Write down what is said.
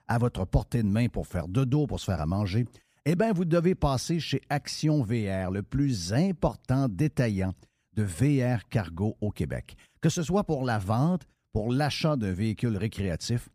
à votre portée de main pour faire de dodo pour se faire à manger. Eh bien, vous devez passer chez Action VR, le plus important détaillant de VR Cargo au Québec. Que ce soit pour la vente, pour l'achat d'un véhicule récréatif,